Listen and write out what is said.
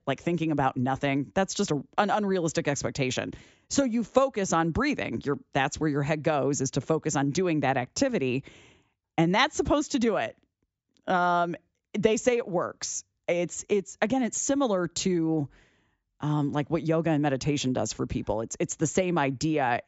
like thinking about nothing. That's just a, an unrealistic expectation. So you focus on breathing. You're, that's where your head goes, is to focus on doing that activity. And that's supposed to do it. Um, they say it works it's it's again, it's similar to um like what yoga and meditation does for people it's It's the same idea